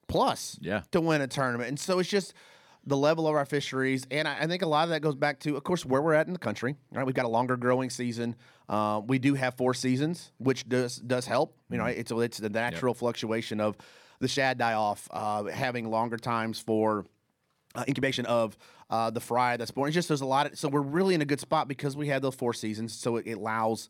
plus yeah. to win a tournament and so it's just the level of our fisheries and i think a lot of that goes back to of course where we're at in the country right we've got a longer growing season uh, we do have four seasons which does does help you know mm-hmm. it's, a, it's the natural yep. fluctuation of the shad die off uh, having longer times for uh, incubation of uh, the fry that's born it just there's a lot of so we're really in a good spot because we have those four seasons so it, it allows